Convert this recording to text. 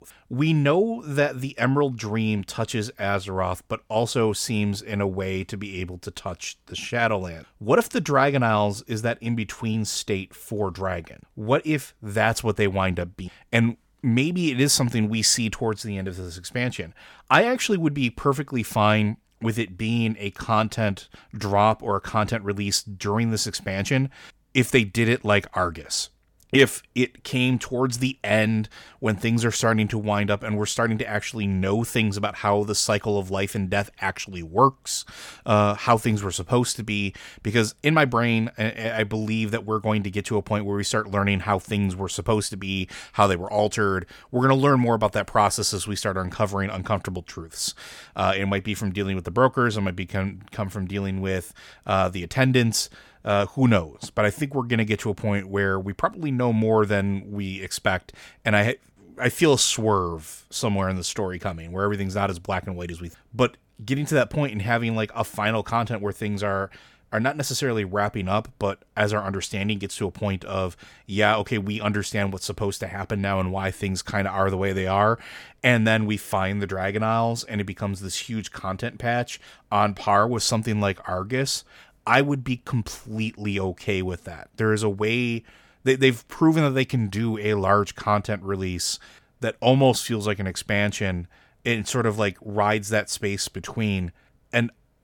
We know that the Emerald Dream touches Azeroth, but also seems in a way to be able to touch the Shadowlands. What if the Dragon Isles is that in between state for Dragon? What if that's what they wind up being? And maybe it is something we see towards the end of this expansion. I actually would be perfectly fine. With it being a content drop or a content release during this expansion, if they did it like Argus. If it came towards the end when things are starting to wind up and we're starting to actually know things about how the cycle of life and death actually works, uh, how things were supposed to be, because in my brain, I, I believe that we're going to get to a point where we start learning how things were supposed to be, how they were altered. We're gonna learn more about that process as we start uncovering uncomfortable truths. Uh, it might be from dealing with the brokers, it might be come, come from dealing with uh, the attendants. Uh, who knows but i think we're going to get to a point where we probably know more than we expect and i I feel a swerve somewhere in the story coming where everything's not as black and white as we th- but getting to that point and having like a final content where things are are not necessarily wrapping up but as our understanding gets to a point of yeah okay we understand what's supposed to happen now and why things kind of are the way they are and then we find the dragon Isles, and it becomes this huge content patch on par with something like argus I would be completely okay with that. There is a way they, they've proven that they can do a large content release that almost feels like an expansion and sort of like rides that space between. And